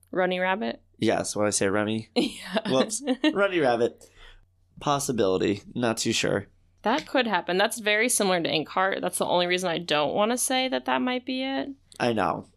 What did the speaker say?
Runny Rabbit? Yes. When I say Remy, whoops, Runny Rabbit. Possibility. Not too sure. That could happen. That's very similar to Inkheart. That's the only reason I don't want to say that that might be it. I know.